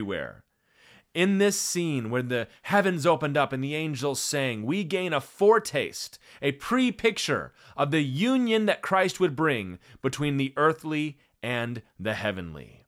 In this scene where the heavens opened up and the angels sang, we gain a foretaste, a pre picture of the union that Christ would bring between the earthly and the heavenly.